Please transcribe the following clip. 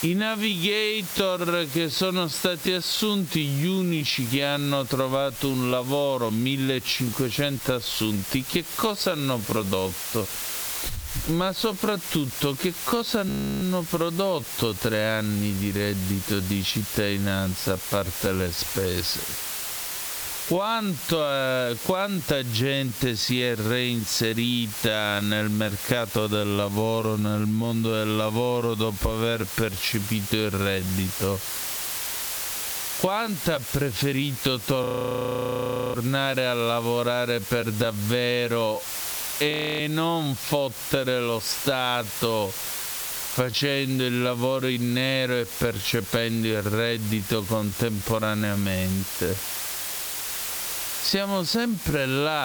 I navigator che sono stati assunti, gli unici che hanno trovato un lavoro, 1500 assunti, che cosa hanno prodotto? Ma soprattutto che cosa hanno prodotto tre anni di reddito di cittadinanza a parte le spese? Quanto, eh, quanta gente si è reinserita nel mercato del lavoro, nel mondo del lavoro, dopo aver percepito il reddito? Quanta ha preferito tornare a lavorare per davvero e non fottere lo Stato facendo il lavoro in nero e percependo il reddito contemporaneamente? Siamo sempre là,